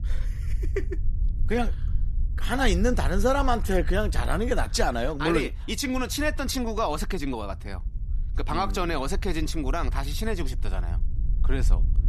그냥, 하나 있는 다른 사람한테 그냥 잘하는 게 낫지 않아요? 아니 물론... 이 친구는 친했던 친구가 어색해진 것 같아요. 그러니까 방학 전에 음. 어색해진 친구랑 다시 친해지고 싶다잖아요. 그래서